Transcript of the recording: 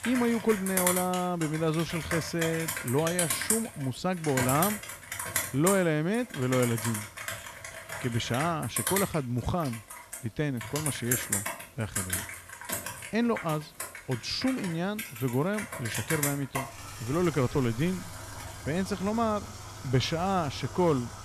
אם היו כל בני העולם במידה זו של חסד, לא היה שום מושג בעולם לא אל האמת ולא אל הדין. כי בשעה שכל אחד מוכן ליתן את כל מה שיש לו לאחרים, אין לו אז עוד שום עניין וגורם לשקר איתו ולא לקראתו לדין. ואין צריך לומר, בשעה שכל